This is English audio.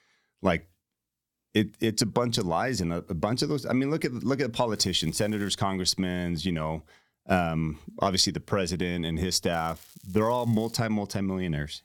like it, it's a bunch of lies and a, a bunch of those i mean look at look at politicians senators congressmen you know um, obviously the president and his staff they're all multi multi millionaires